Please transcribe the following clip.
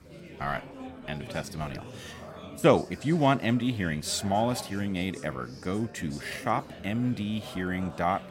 All right, end of testimonial. So if you want MD Hearing's smallest hearing aid ever, go to